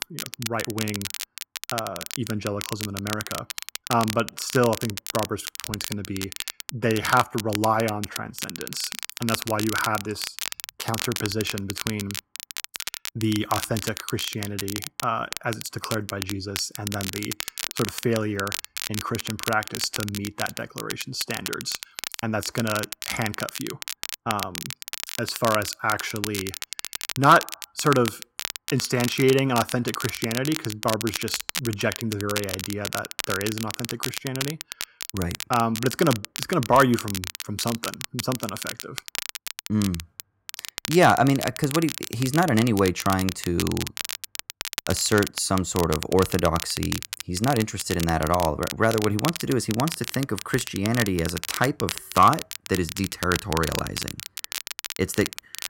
you know right wing uh, evangelicalism in America um, but still I think Robert's point is going to be they have to rely on transcendence and that's why you have this counterposition between the authentic christianity uh, as it's declared by jesus and then the sort of failure in christian practice to meet that declaration standards and that's going to handcuff you um, as far as actually not sort of instantiating an authentic christianity cuz barbara's just rejecting the very idea that there is an authentic christianity right um, but it's going to it's going to bar you from from something from something effective mm yeah, I mean, because what he—he's not in any way trying to assert some sort of orthodoxy. He's not interested in that at all. Rather, what he wants to do is he wants to think of Christianity as a type of thought that is deterritorializing. It's the